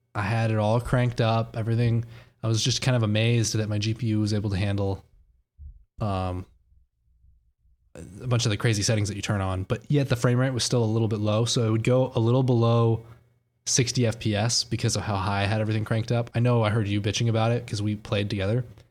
i had it all cranked up everything i was just kind of amazed that my gpu was able to handle um, a bunch of the crazy settings that you turn on but yet the frame rate was still a little bit low so it would go a little below 60 fps because of how high i had everything cranked up i know i heard you bitching about it because we played together